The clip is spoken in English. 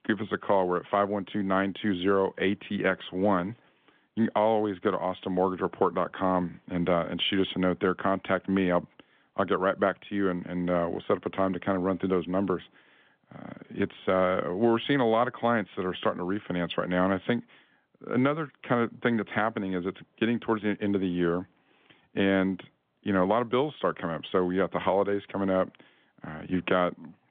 give us a call. We're at 512-920-ATX1. You can always go to AustinMortgageReport.com and, uh, and shoot us a note there. Contact me. I'll, I'll get right back to you, and, and uh, we'll set up a time to kind of run through those numbers. Uh, it's uh, we're seeing a lot of clients that are starting to refinance right now, and I think another kind of thing that's happening is it's getting towards the end of the year, and you know a lot of bills start coming up. So you got the holidays coming up, uh, you've got